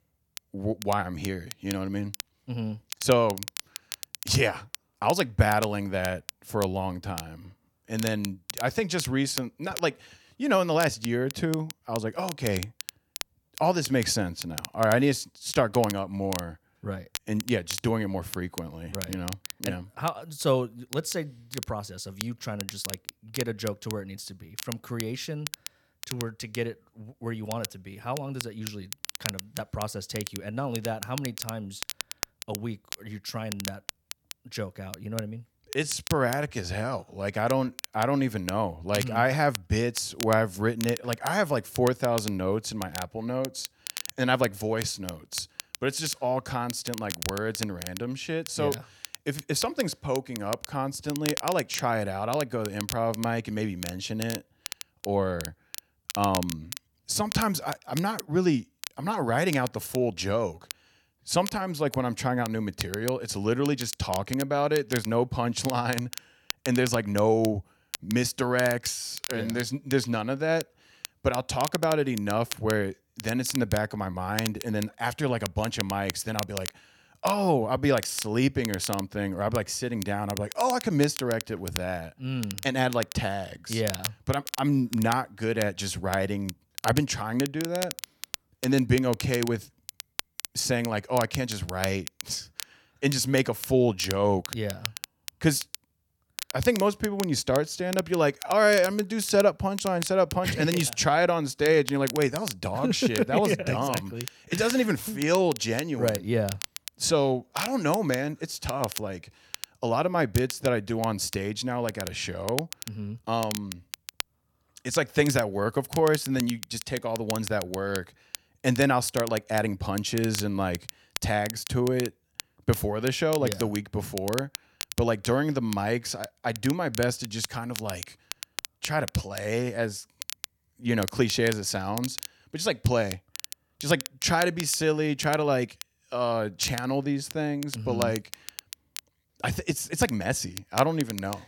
w- why I'm here, you know what I mean? Mm-hmm. so, yeah, I was like battling that for a long time, and then I think just recent, not like you know in the last year or two, I was like, oh, okay, all this makes sense now, all right, I need to start going up more, right And yeah, just doing it more frequently, right you know and yeah how, so let's say the process of you trying to just like get a joke to where it needs to be from creation. To where to get it where you want it to be. How long does that usually kind of that process take you? And not only that, how many times a week are you trying that joke out? You know what I mean? It's sporadic as hell. Like I don't I don't even know. Like no. I have bits where I've written it like I have like four thousand notes in my Apple notes and I've like voice notes. But it's just all constant like words and random shit. So yeah. if, if something's poking up constantly, I'll like try it out. I'll like go to the improv mic and maybe mention it or um sometimes I, I'm not really I'm not writing out the full joke. Sometimes like when I'm trying out new material, it's literally just talking about it. There's no punchline and there's like no misdirects and yeah. there's there's none of that. But I'll talk about it enough where then it's in the back of my mind and then after like a bunch of mics, then I'll be like Oh, I'll be like sleeping or something, or i am be like sitting down. i am be like, oh, I can misdirect it with that mm. and add like tags. Yeah. But I'm I'm not good at just writing. I've been trying to do that and then being okay with saying like, oh, I can't just write and just make a full joke. Yeah. Cause I think most people when you start stand up, you're like, all right, I'm gonna do set-up punchline, set up punch, and then yeah. you just try it on stage and you're like, wait, that was dog shit. That was yeah, dumb. Exactly. It doesn't even feel genuine. Right, yeah so i don't know man it's tough like a lot of my bits that i do on stage now like at a show mm-hmm. um it's like things that work of course and then you just take all the ones that work and then i'll start like adding punches and like tags to it before the show like yeah. the week before but like during the mics I, I do my best to just kind of like try to play as you know cliche as it sounds but just like play just like try to be silly try to like uh channel these things mm-hmm. but like i think it's, it's like messy i don't even know